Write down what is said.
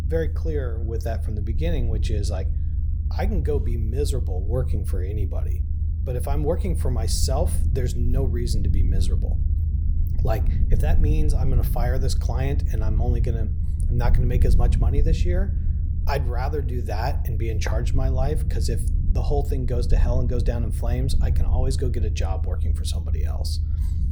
very clear with that from the beginning, which is like, I can go be miserable working for anybody. But if I'm working for myself, there's no reason to be miserable. Like, if that means I'm going to fire this client and I'm only going to, I'm not going to make as much money this year, I'd rather do that and be in charge of my life. Cause if, the whole thing goes to hell and goes down in flames i can always go get a job working for somebody else